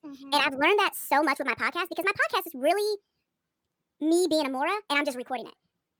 And I've learned that so much with my podcast because my podcast is really me being a mora and I'm just recording it.